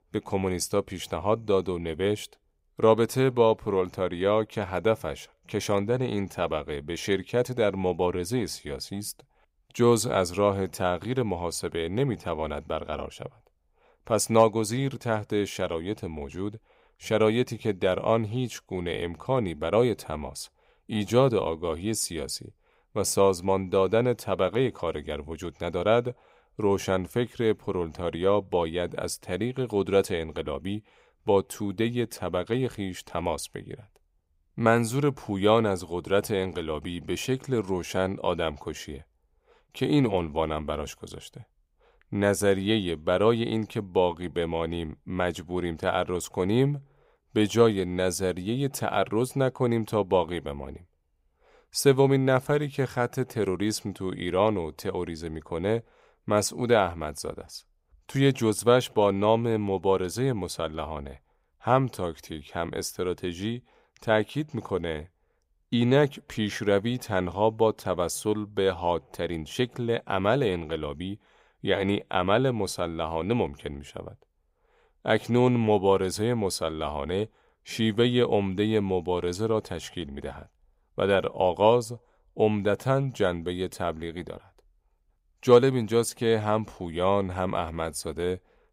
به کمونیستا پیشنهاد داد و نوشت رابطه با پرولتاریا که هدفش کشاندن این طبقه به شرکت در مبارزه سیاسی است جز از راه تغییر محاسبه نمیتواند برقرار شود پس ناگزیر تحت شرایط موجود شرایطی که در آن هیچ گونه امکانی برای تماس ایجاد آگاهی سیاسی و سازمان دادن طبقه کارگر وجود ندارد روشنفکر پرولتاریا باید از طریق قدرت انقلابی با توده ی طبقه خیش تماس بگیرد. منظور پویان از قدرت انقلابی به شکل روشن آدم کشیه که این عنوانم براش گذاشته. نظریه برای این که باقی بمانیم مجبوریم تعرض کنیم به جای نظریه تعرض نکنیم تا باقی بمانیم. سومین نفری که خط تروریسم تو ایران رو تئوریزه میکنه مسعود احمدزاده است. توی جزوش با نام مبارزه مسلحانه هم تاکتیک هم استراتژی تأکید میکنه اینک پیشروی تنها با توسل به حادترین شکل عمل انقلابی یعنی عمل مسلحانه ممکن می شود. اکنون مبارزه مسلحانه شیوه عمده مبارزه را تشکیل می دهد و در آغاز عمدتا جنبه تبلیغی دارد. جالب اینجاست که هم پویان هم احمدزاده